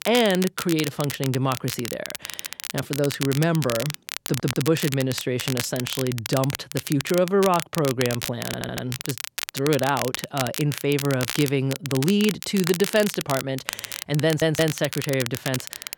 and create a functioning democracy there. Now, for those who remember, the Bush administration essentially dumped the Future of Iraq program plan, just threw it out, uh, in favor of giving the lead to the Defense Department and then Secretary of Defense